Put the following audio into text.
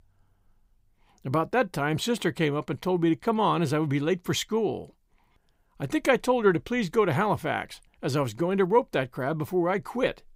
About that time, sister came up and told me to come on as I would be late for school. I think I told her to please go to Halifax, as I was going to rope that crab before I quit,